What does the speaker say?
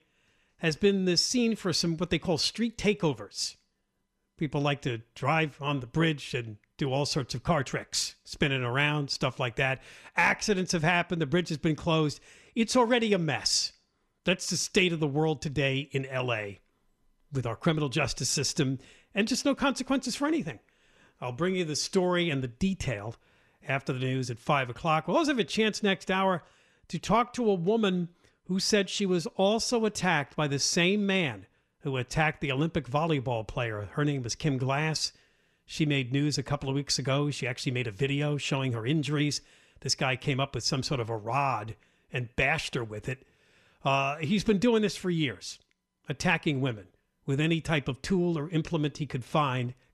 has been the scene for some what they call street takeovers. People like to drive on the bridge and do all sorts of car tricks, spinning around, stuff like that. Accidents have happened. The bridge has been closed. It's already a mess. That's the state of the world today in LA with our criminal justice system and just no consequences for anything. I'll bring you the story and the detail after the news at five o'clock. We'll always have a chance next hour. To talk to a woman who said she was also attacked by the same man who attacked the Olympic volleyball player. Her name was Kim Glass. She made news a couple of weeks ago. She actually made a video showing her injuries. This guy came up with some sort of a rod and bashed her with it. Uh, he's been doing this for years, attacking women with any type of tool or implement he could find